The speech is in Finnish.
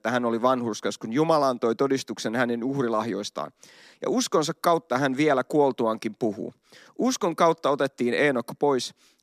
hän oli vanhurskas, kun Jumala antoi todistuksen hänen uhrilahjoistaan. Ja uskonsa kautta hän vielä kuoltuankin puhuu. Uskon kautta otettiin Eenok pois